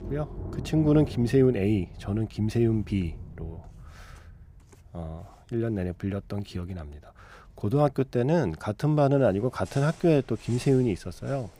그 친구는 김세윤 A, 저는 김세윤 B로 어, 1년 내내 불렸던 기억이 납니다. 고등학교 때는 같은 반은 아니고 같은 학교에 또 김세윤이 있었어요.